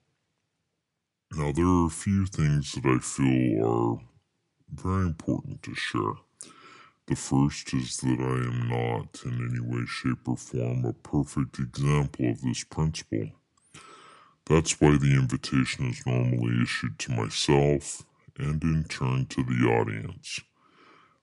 Now, there are a few things that I feel are very important to share. The first is that I am not in any way, shape, or form a perfect example of this principle. That's why the invitation is normally issued to myself and in turn to the audience.